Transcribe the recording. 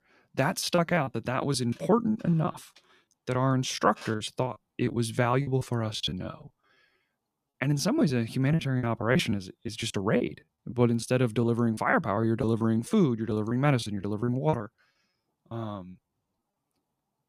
that stuck out that that was important enough that our instructors thought it was valuable for us to know and in some ways a humanitarian operation is, is just a raid but instead of delivering firepower you're delivering food you're delivering medicine you're delivering water um,